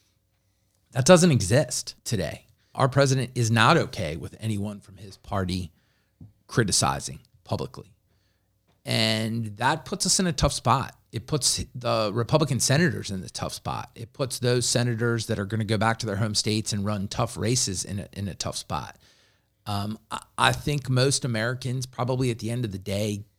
That doesn't exist today. Our president is not okay with anyone from his party criticizing publicly. And that puts us in a tough spot. It puts the Republican senators in the tough spot. It puts those senators that are gonna go back to their home states and run tough races in a, in a tough spot. Um, I, I think most Americans probably at the end of the day